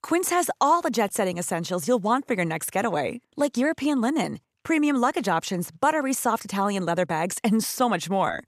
Quince has all the jet-setting essentials you'll want for your next getaway, like European linen, premium luggage options, buttery soft Italian leather bags, and so much more.